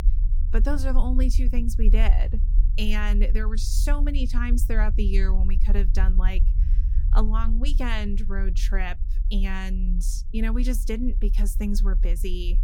But those are the only two things we did. And there were so many times throughout the year when we could have done like a long weekend road trip and you know, we just didn't because things were busy